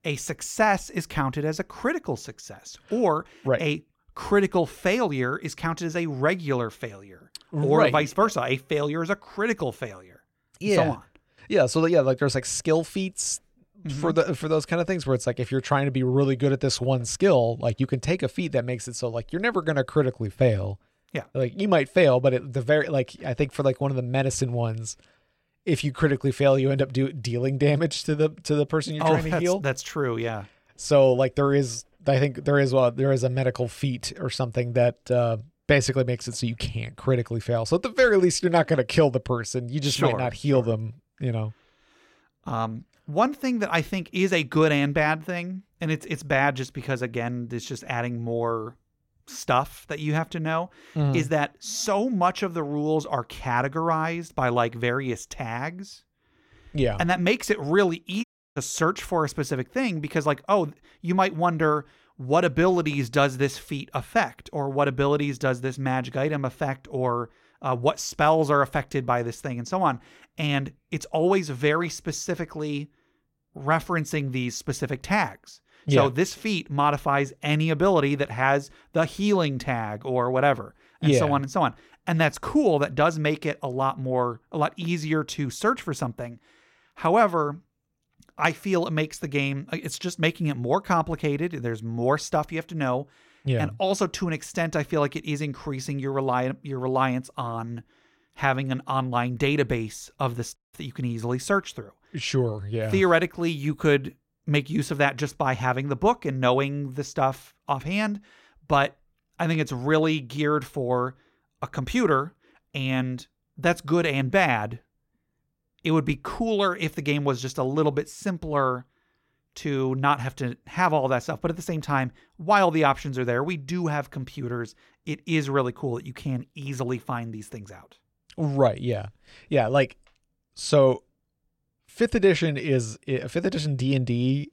a success is counted as a critical success or right. a Critical failure is counted as a regular failure, or right. vice versa. A failure is a critical failure, yeah. So on. Yeah, so yeah, like there's like skill feats mm-hmm. for the for those kind of things where it's like if you're trying to be really good at this one skill, like you can take a feat that makes it so like you're never gonna critically fail. Yeah, like you might fail, but it, the very like I think for like one of the medicine ones, if you critically fail, you end up doing dealing damage to the to the person you're oh, trying to heal. That's true. Yeah. So, like, there is—I think there is—there is a medical feat or something that uh, basically makes it so you can't critically fail. So, at the very least, you're not going to kill the person. You just sure, might not heal sure. them. You know. Um, one thing that I think is a good and bad thing, and it's it's bad just because again, it's just adding more stuff that you have to know. Mm-hmm. Is that so much of the rules are categorized by like various tags? yeah. and that makes it really easy to search for a specific thing because like oh you might wonder what abilities does this feat affect or what abilities does this magic item affect or uh, what spells are affected by this thing and so on and it's always very specifically referencing these specific tags yeah. so this feat modifies any ability that has the healing tag or whatever and yeah. so on and so on and that's cool that does make it a lot more a lot easier to search for something. However, I feel it makes the game, it's just making it more complicated. There's more stuff you have to know. Yeah. And also, to an extent, I feel like it is increasing your, reliant, your reliance on having an online database of the stuff that you can easily search through. Sure. Yeah. Theoretically, you could make use of that just by having the book and knowing the stuff offhand. But I think it's really geared for a computer, and that's good and bad. It would be cooler if the game was just a little bit simpler to not have to have all that stuff. But at the same time, while the options are there, we do have computers. It is really cool that you can easily find these things out. Right, yeah. Yeah, like so 5th edition is a 5th edition D&D